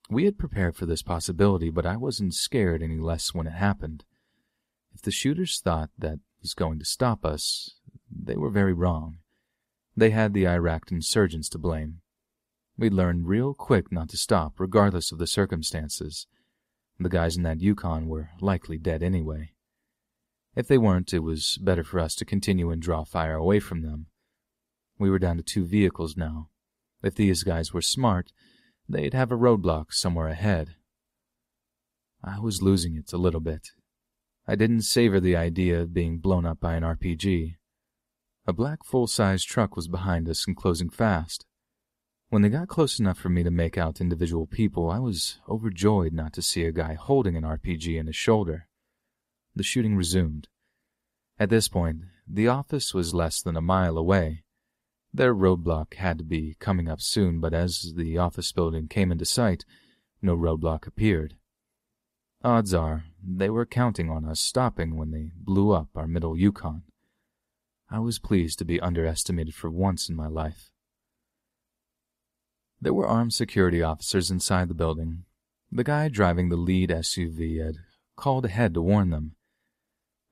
We had prepared for this possibility, but I wasn't scared any less when it happened. If the shooters thought that was going to stop us, they were very wrong. They had the Iraq insurgents to blame. We learned real quick not to stop, regardless of the circumstances. The guys in that Yukon were likely dead anyway. If they weren't, it was better for us to continue and draw fire away from them. We were down to two vehicles now. If these guys were smart they'd have a roadblock somewhere ahead i was losing it a little bit i didn't savor the idea of being blown up by an rpg a black full-sized truck was behind us and closing fast when they got close enough for me to make out individual people i was overjoyed not to see a guy holding an rpg in his shoulder the shooting resumed at this point the office was less than a mile away their roadblock had to be coming up soon, but as the office building came into sight, no roadblock appeared. Odds are they were counting on us stopping when they blew up our middle Yukon. I was pleased to be underestimated for once in my life. There were armed security officers inside the building. The guy driving the lead SUV had called ahead to warn them.